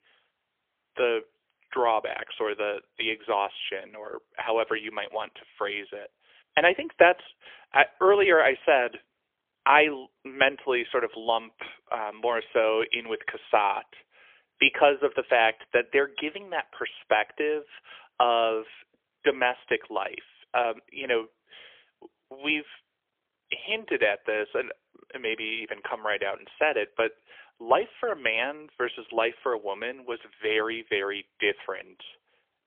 the drawbacks, or the the exhaustion, or however you might want to phrase it. And I think that's earlier. I said I mentally sort of lump um, more so in with Casat because of the fact that they're giving that perspective of domestic life. Um, you know, we've. Hinted at this and maybe even come right out and said it, but life for a man versus life for a woman was very, very different